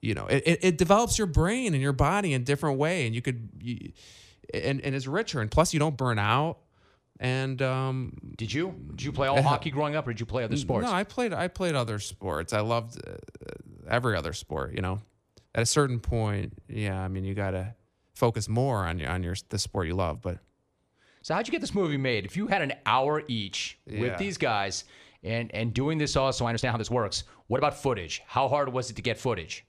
you know it, it, it develops your brain and your body in a different way and you could you, and and it's richer and plus you don't burn out and um did you did you play all I hockey growing up or did you play other sports no i played i played other sports i loved uh, every other sport you know at a certain point yeah i mean you gotta focus more on your on your the sport you love but so how'd you get this movie made if you had an hour each with yeah. these guys and, and doing this also, I understand how this works. What about footage? How hard was it to get footage?